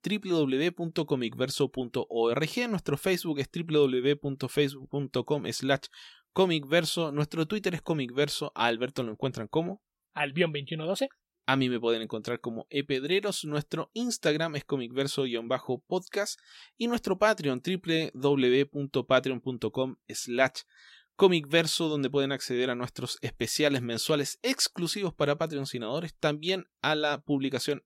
www.comicverso.org. En nuestro Facebook es www.facebook.com/slash comicverso. Nuestro Twitter es comicverso. A Alberto lo encuentran como: Albion 2112. A mí me pueden encontrar como epedreros. Nuestro Instagram es comicverso-podcast y nuestro Patreon, www.patreon.com/slash comicverso, donde pueden acceder a nuestros especiales mensuales exclusivos para patrocinadores, También a la publicación